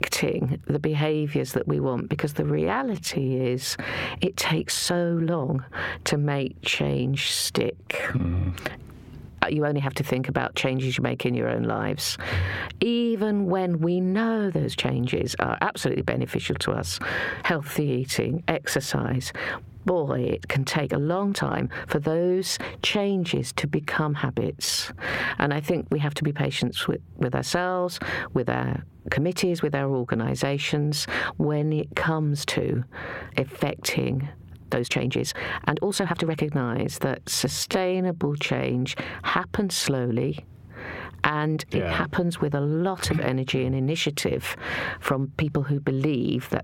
the behaviors that we want because the reality is it takes so long to make change stick. Mm-hmm. You only have to think about changes you make in your own lives. Even when we know those changes are absolutely beneficial to us. Healthy eating, exercise, boy, it can take a long time for those changes to become habits. And I think we have to be patient with, with ourselves, with our committees with our organizations when it comes to effecting those changes and also have to recognize that sustainable change happens slowly and yeah. it happens with a lot of energy and initiative from people who believe